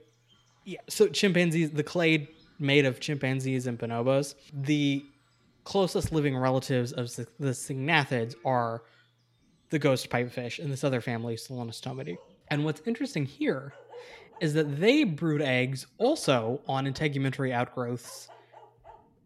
Yeah. So, chimpanzees, the clade made of chimpanzees and bonobos, the closest living relatives of the signathids are the ghost pipefish and this other family solanostomidae and what's interesting here is that they brood eggs also on integumentary outgrowths